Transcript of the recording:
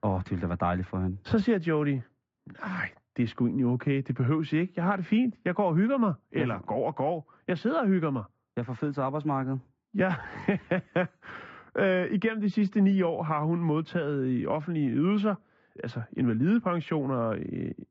Åh, oh, det ville da være dejligt for hende. Så siger Jodie, nej, det er sgu egentlig okay. Det behøves ikke. Jeg har det fint. Jeg går og hygger mig. Eller går og går. Jeg sidder og hygger mig. Jeg er for fedt til arbejdsmarkedet. Ja. I øh, igennem de sidste ni år har hun modtaget i offentlige ydelser, altså invalidepensioner